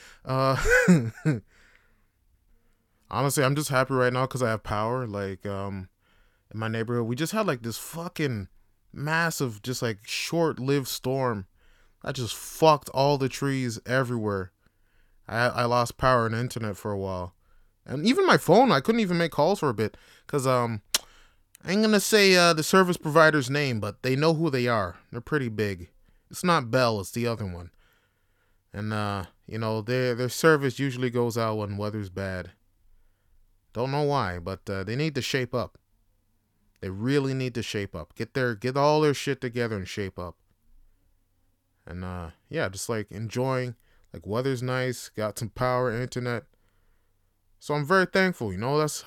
uh, honestly i'm just happy right now cuz i have power like um in my neighborhood we just had like this fucking massive just like short lived storm that just fucked all the trees everywhere i i lost power and internet for a while and even my phone i couldn't even make calls for a bit Cause um, I ain't gonna say uh, the service provider's name, but they know who they are. They're pretty big. It's not Bell. It's the other one, and uh, you know their their service usually goes out when weather's bad. Don't know why, but uh, they need to shape up. They really need to shape up. Get their get all their shit together and shape up. And uh, yeah, just like enjoying like weather's nice. Got some power internet. So I'm very thankful, you know. That's